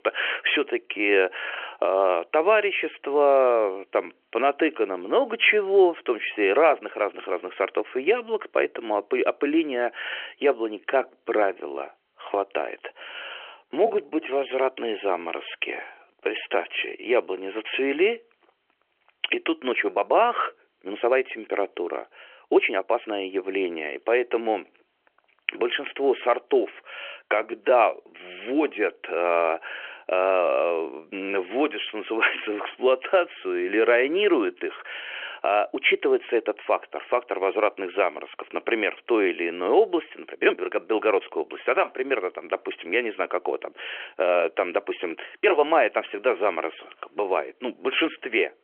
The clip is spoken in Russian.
все-таки э, товарищество, там, понатыкано много чего, в том числе и разных-разных-разных сортов и яблок, поэтому опыление яблони, как правило, хватает. Могут быть возвратные заморозки. Представьте, яблони зацвели, и тут ночью бабах, минусовая температура, очень опасное явление. И поэтому большинство сортов, когда вводят, вводят, что называется, в эксплуатацию или районируют их, учитывается этот фактор, фактор возвратных заморозков. Например, в той или иной области, например, берем Белгородскую область, а там примерно, там, допустим, я не знаю, какого там, там, допустим, 1 мая там всегда заморозок бывает, ну, в большинстве